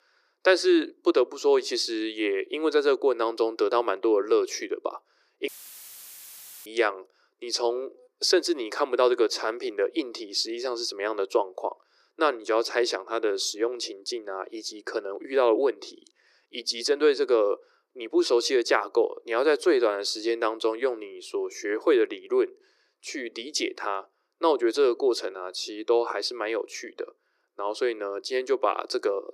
。但是不得不说，其实也因为在这个过程当中得到蛮多的乐趣的吧。因一样，你从甚至你看不到这个产品的硬体实际上是什么样的状况，那你就要猜想它的使用情境啊，以及可能遇到的问题，以及针对这个你不熟悉的架构，你要在最短的时间当中用你所学会的理论去理解它。那我觉得这个过程啊，其实都还是蛮有趣的。然后，所以呢，今天就把这个